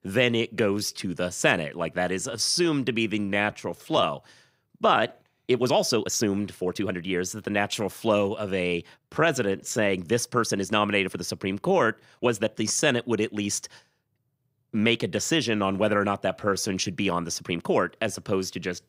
then it goes to the Senate. Like that is assumed to be the natural flow. But it was also assumed for 200 years that the natural flow of a president saying this person is nominated for the Supreme Court was that the Senate would at least make a decision on whether or not that person should be on the Supreme Court as opposed to just